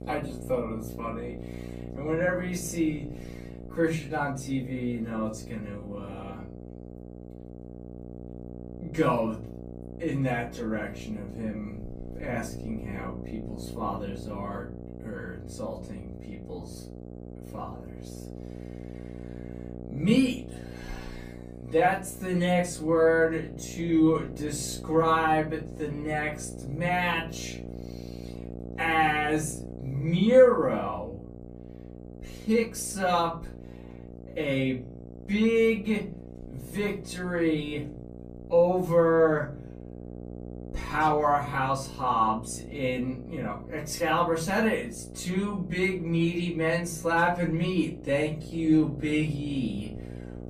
I just thought it was funny. And whenever you see Christian on TV, you know it's going to uh, go in that direction of him asking how people's fathers are or insulting people's fathers. Meat. That's the next word to describe the next match as Miro picks up a big victory over. Powerhouse Hobbs in you know Excalibur said it. It's two big meaty men slapping meat. Thank you Big E